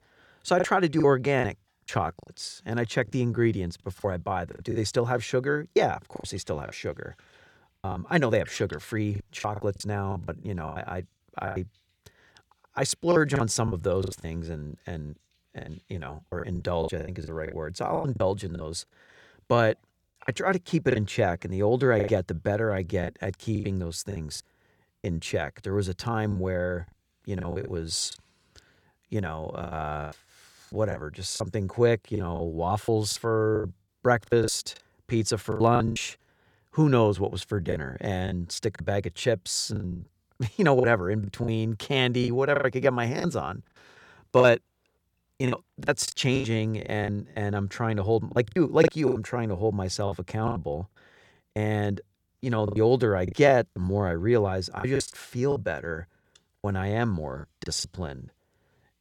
So I try to do organic chocolates and I check the ingredients before I buy them. Do they still have sugar? Yeah, of course, they still have sugar. Um, I know they have sugar free chocolates now, but, you know, I, I I I splurge on some of those things and and. And, you know, or indulge, I think is the right word. So I'll indulge in those. But I try to keep it in check. And the older I get, the better I get at keeping those things in check. There was a time where, you know, it was, you know, uh, whatever, just something quick, you know, waffles for breakfast, pizza for lunch, who knows what was for dinner, and stick a bag of chips and, you know, whatever in between, candy, whatever I could get my hands on. But, you know that's changing and and I'm trying to hold like you like you I'm trying to hold myself accountable and you know the older I get the more I realize I just feel better when I am more disciplined